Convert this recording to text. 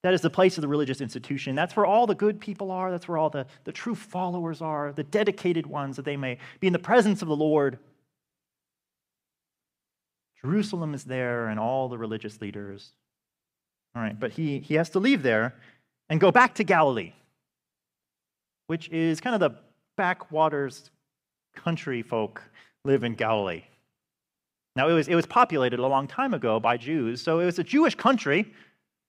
That is the place of the religious institution. That's where all the good people are. that's where all the, the true followers are, the dedicated ones that they may be in the presence of the Lord jerusalem is there and all the religious leaders all right but he, he has to leave there and go back to galilee which is kind of the backwaters country folk live in galilee now it was it was populated a long time ago by jews so it was a jewish country